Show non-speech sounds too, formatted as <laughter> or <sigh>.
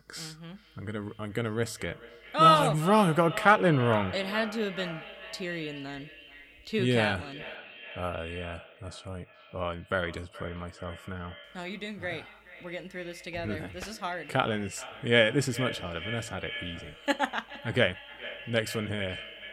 Mm-hmm. I'm gonna I'm gonna risk it. Oh, oh I'm wrong! I got Catelyn wrong. It had to have been Tyrion then, to yeah. Catelyn. Uh, yeah, that's right. Oh, I'm very disappointed in myself now. No, you're doing great. <sighs> We're getting through this together. This is hard. Catelyn's, yeah, this is much harder. Vanessa had it easy. <laughs> okay, next one here.